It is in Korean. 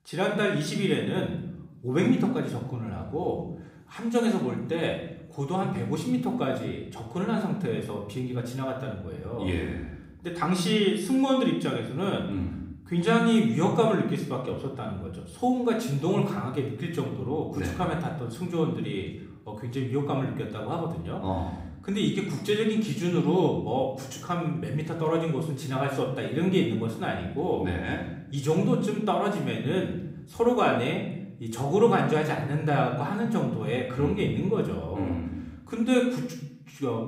지난달 20일에는 500m까지 접근을 하고 함정에서 볼때 고도 한 150m까지 접근을 한 상태에서 비행기가 지나갔다는 거예요. 그런데 예. 당시 승무원들 입장에서는 음. 굉장히 위협감을 느낄 수밖에 없었다는 거죠. 소음과 진동을 강하게 느낄 정도로 구축함에 네. 탔던 승조원들이 굉장히 위협감을 느꼈다고 하거든요. 그런데 어. 이게 국제적인 기준으로 뭐 구축함 몇 미터 떨어진 곳은 지나갈 수 없다 이런 게 있는 것은 아니고 네. 이 정도쯤 떨어지면은 서로 간에 이 적으로 간주하지 않는다고 하는 정도의 그런 음. 게 있는 거죠. 음. 근데 구축